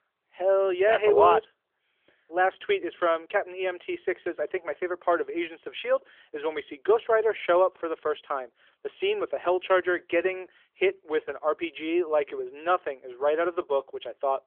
Hell yeah, that's hey, a lot. Ward. Last tweet is from Captain EMT6 says, I think my favorite part of Agents of S.H.I.E.L.D. is when we see Ghost Rider show up for the first time. The scene with the Hell Charger getting hit with an RPG like it was nothing is right out of the book, which I thought